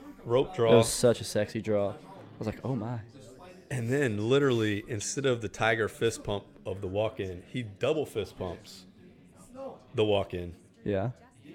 Rope draw. It was such a sexy draw. I was like, oh my. And then literally, instead of the tiger fist pump of the walk-in, he double fist pumps the walk-in. Yeah.